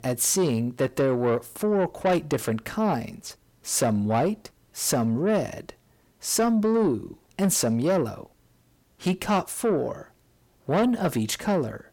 at seeing that there were four quite different kinds some white, some red, some blue, and some yellow? He caught four, one of each color.